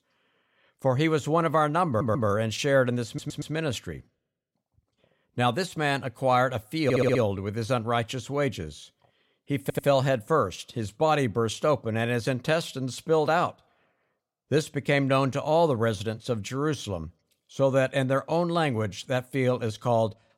For he was one of our number and shared in this ministry. Now, this man acquired a field with his unrighteous wages. He fell head first, his body burst open, and his intestines spilled out. This became known to all the residents of Jerusalem, so that in their own language that field is called